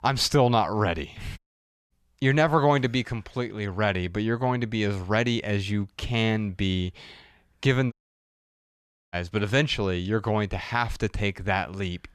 I'm still not ready. you're never going to be completely ready, but you're going to be as ready as you can be given the devised. But eventually, you're going to have to take that leap,